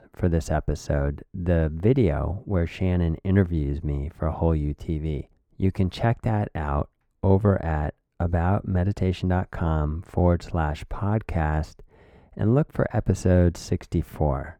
for this episode the video where shannon interviews me for whole U T V. tv you can check that out over at about meditation.com forward slash podcast and look for episode 64